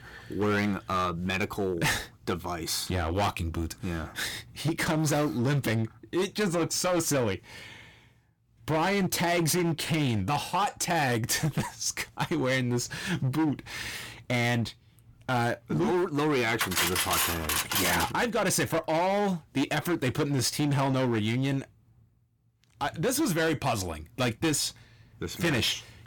wearing a medical device. yeah, a walking boot. Yeah. he comes out limping. It just looks so silly. Brian tags in Kane, the hot tag to this guy wearing this boot. And. uh Luke... low, low reaction to this hot tag. Yeah. yeah. I've got to say, for all the effort they put in this Team Hell No reunion, I, this was very puzzling. Like this. Finish.